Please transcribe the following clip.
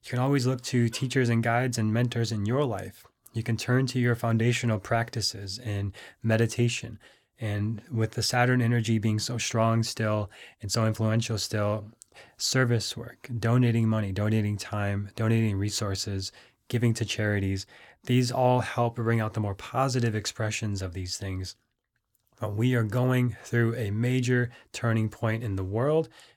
You can always look to teachers and guides and mentors in your life. You can turn to your foundational practices and meditation. And with the Saturn energy being so strong still and so influential still, service work, donating money, donating time, donating resources, giving to charities, these all help bring out the more positive expressions of these things. But we are going through a major turning point in the world